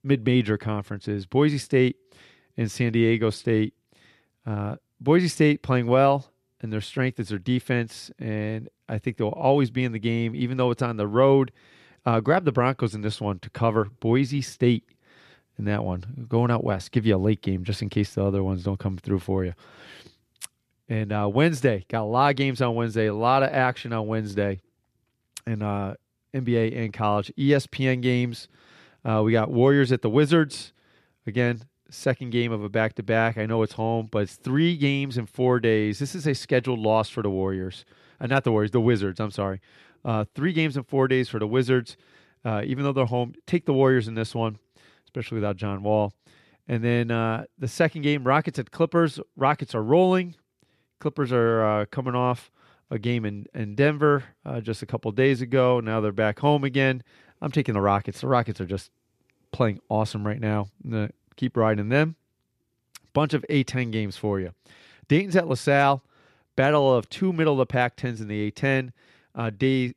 mid-major conferences, Boise State and San Diego State. Uh, Boise State playing well, and their strength is their defense. And I think they'll always be in the game, even though it's on the road. Uh, grab the Broncos in this one to cover Boise State in that one. Going out west, give you a late game just in case the other ones don't come through for you. And uh, Wednesday, got a lot of games on Wednesday, a lot of action on Wednesday in uh, NBA and college. ESPN games. Uh, we got Warriors at the Wizards. Again, second game of a back to back. I know it's home, but it's three games and four days. This is a scheduled loss for the Warriors. Uh, not the Warriors, the Wizards, I'm sorry. Uh, three games and four days for the Wizards. Uh, even though they're home, take the Warriors in this one, especially without John Wall. And then uh, the second game, Rockets at Clippers. Rockets are rolling, Clippers are uh, coming off. A game in, in Denver uh, just a couple days ago. Now they're back home again. I'm taking the Rockets. The Rockets are just playing awesome right now. Keep riding them. Bunch of A-10 games for you. Dayton's at LaSalle. Battle of two middle-of-the-pack 10s in the A-10. Uh, De-